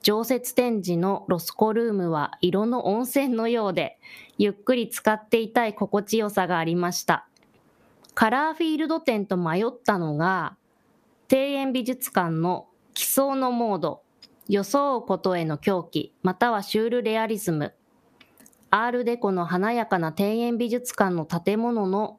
常設展示のロスコルームは色の温泉のようでゆっくり使っていたい心地よさがありました。カラーフィールド展と迷ったのが庭園美術館の思想のモード、装うことへの狂気、またはシュールレアリズム、アールデコの華やかな庭園美術館の,建物,の